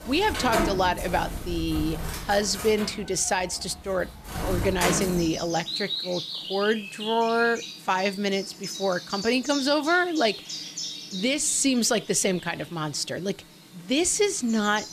we have talked a lot about the husband who decides to start organizing the electrical cord drawer five minutes before a company comes over like this seems like the same kind of monster. Like, this is not,